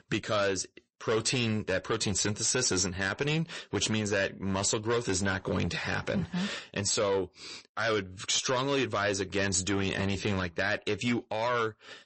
because protein that protein synthesis isn't happening which means that muscle growth is not going to happen mm-hmm. and so i would strongly advise against doing anything like that if you are